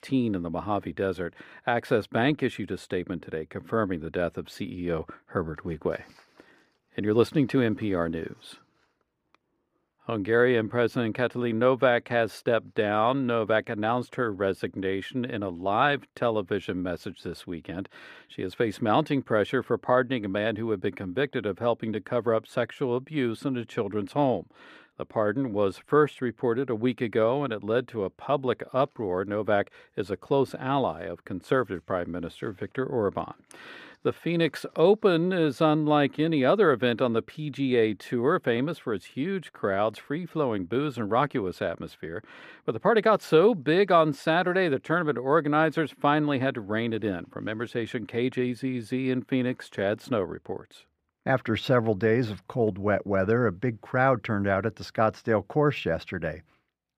in the Mojave Desert. Access Bank issued a statement today confirming the death of CEO Herbert Weigwe. And you're listening to NPR News. Hungarian President Katalin Novak has stepped down. Novak announced her resignation in a live television message this weekend. She has faced mounting pressure for pardoning a man who had been convicted of helping to cover up sexual abuse in a children's home. The pardon was first reported a week ago, and it led to a public uproar. Novak is a close ally of conservative Prime Minister Viktor Orban. The Phoenix Open is unlike any other event on the PGA Tour, famous for its huge crowds, free-flowing booze, and raucous atmosphere. But the party got so big on Saturday, the tournament organizers finally had to rein it in. From member station KJZZ in Phoenix, Chad Snow reports. After several days of cold, wet weather, a big crowd turned out at the Scottsdale course yesterday.